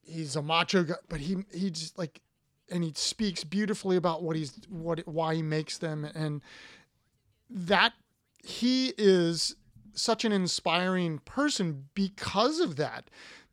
he's a macho guy, but he he just like, and he speaks beautifully about what he's what why he makes them, and that he is such an inspiring person because of that,